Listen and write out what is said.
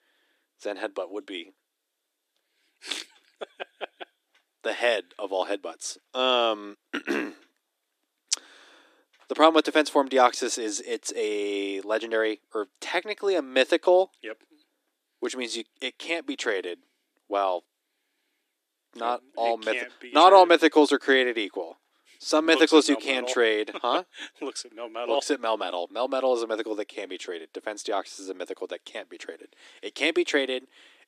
Zen Headbutt would be the head of all headbutts. Um. The problem with Defense Form Deoxys is it's a legendary or technically a mythical. Yep. Which means you it can't be traded. Well not it, all it myth, not traded. all mythicals are created equal. Some mythicals like you no can metal. trade, huh? Looks, like no metal. Looks at Melmetal. Looks at Melmetal. Melmetal is a mythical that can be traded. Defense Deoxys is a mythical that can't be traded. It can't be traded